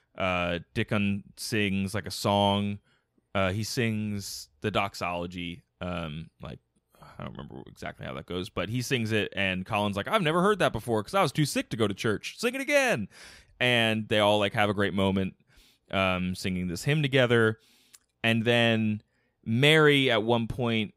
Dickon sings like a song. Uh he sings the doxology um like i don't remember exactly how that goes but he sings it and colin's like i've never heard that before because i was too sick to go to church sing it again and they all like have a great moment um, singing this hymn together and then mary at one point